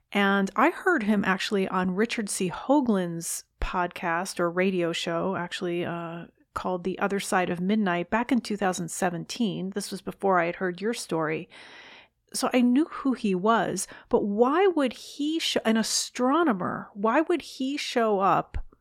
And I heard him actually on Richard C. Hoagland's podcast or radio show, actually uh, called The Other Side of Midnight back in 2017. This was before I had heard your story. So I knew who he was, but why would he sh- an astronomer? why would he show up